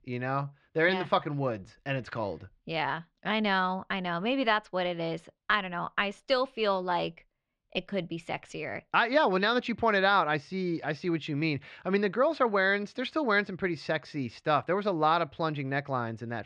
you know they're yeah. in the fucking woods and it's cold yeah i know i know maybe that's what it is i don't know i still feel like it could be sexier. Uh, yeah. Well, now that you pointed out, I see. I see what you mean. I mean, the girls are wearing; they're still wearing some pretty sexy stuff. There was a lot of plunging necklines in that